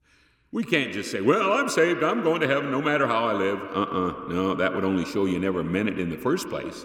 We can't just say, Well, I'm saved, I'm going to heaven no matter how I live. Uh uh-uh. uh. No, that would only show you never meant it in the first place